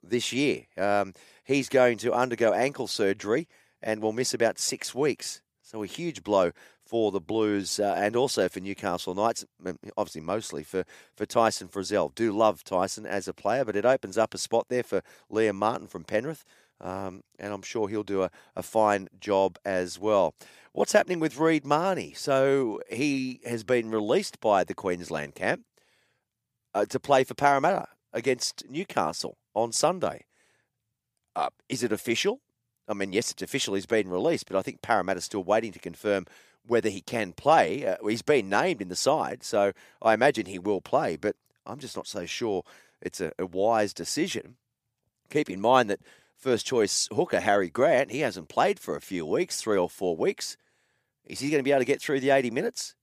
this year um, he's going to undergo ankle surgery and will miss about six weeks so a huge blow for the Blues uh, and also for Newcastle Knights, obviously mostly for, for Tyson Frizzell. Do love Tyson as a player, but it opens up a spot there for Liam Martin from Penrith, um, and I'm sure he'll do a, a fine job as well. What's happening with Reed Marnie? So he has been released by the Queensland camp uh, to play for Parramatta against Newcastle on Sunday. Uh, is it official? I mean, yes, it's official he's been released, but I think Parramatta's still waiting to confirm whether he can play uh, he's been named in the side so i imagine he will play but i'm just not so sure it's a, a wise decision keep in mind that first choice hooker harry grant he hasn't played for a few weeks three or four weeks is he going to be able to get through the 80 minutes